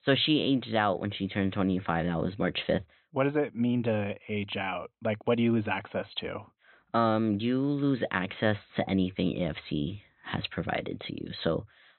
so she aged out when she turned twenty five. That was March fifth. What does it mean to age out? Like, what do you lose access to? Um, you lose access to anything AFC has provided to you. So